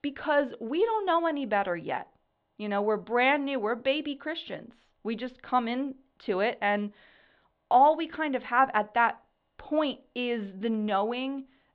because we don't know any better yet. You know, we're brand new. We're baby Christians. We just come into it and all we kind of have at that point is the knowing